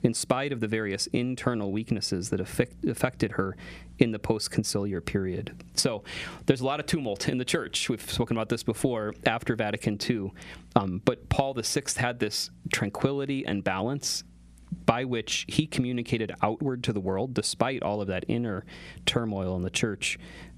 in spite of the various internal weaknesses that affect, affected her in the post conciliar period. So, there's a lot of tumult in the church. We've spoken about this before, after Vatican II. Um, but Paul VI had this tranquility and balance by which he communicated outward to the world, despite all of that inner turmoil in the church,